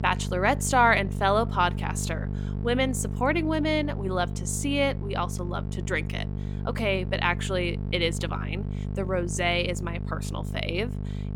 Bachelorette star and fellow podcaster. Women supporting women, we love to see it. We also love to drink it. Okay, but actually, it is divine. The rose is my personal fave.